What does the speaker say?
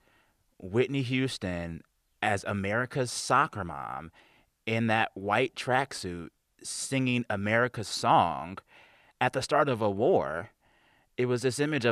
Whitney Houston, as America's soccer mom in that white tracksuit, singing America's song at the start of a war. It was this image